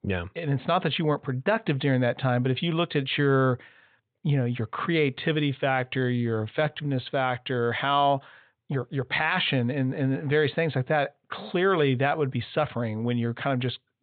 Yeah, and it's not that you weren't productive during that time, but if you looked at your, you know, your creativity factor, your effectiveness factor, how your, your passion and and various things like that, clearly that would be suffering when you're kind of just